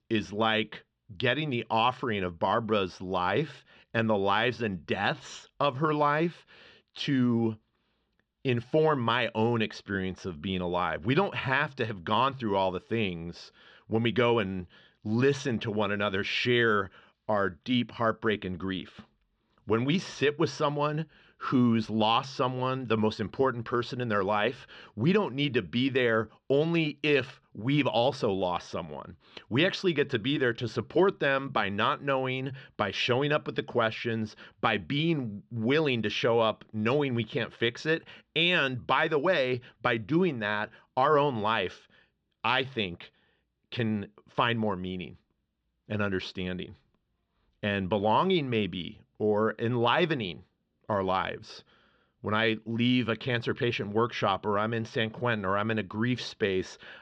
is like getting the offering of Barbara's life and the lives and deaths of her life to inform my own experience of being alive. We don't have to have gone through all the things. When we go and listen to one another share our deep heartbreak and grief. When we sit with someone who's lost someone, the most important person in their life, we don't need to be there only if we've also lost someone. We actually get to be there to support them by not knowing, by showing up with the questions, by being willing to show up knowing we can't fix it. And by the way, by doing that, our own life, I think, can find more meaning and understanding and belonging, maybe, or enlivening our lives. When I leave a cancer patient workshop, or I'm in San Quentin, or I'm in a grief space,